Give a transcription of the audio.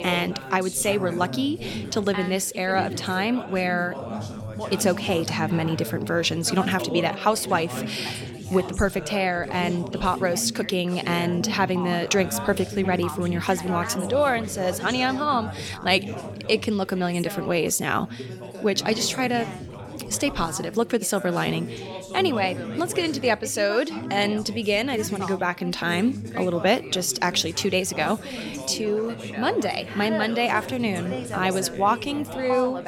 and I would say we're lucky to live in this era of time where it's okay to have many different versions. You don't have to be that housewife. With the perfect hair and the pot roast cooking and having the drinks perfectly ready for when your husband walks in the door and says, honey, I'm home. Like it can look a million different ways now, which I just try to stay positive, look for the silver lining. Anyway, let's get into the episode. And to begin, I just want to go back in time a little bit, just actually two days ago to Monday, my Monday afternoon. I was walking through